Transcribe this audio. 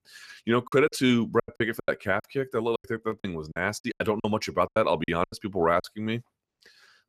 You know, credit to Brad Pickett for that calf kick that looked like that, that thing was nasty. I don't know much about that. I'll be honest, people were asking me.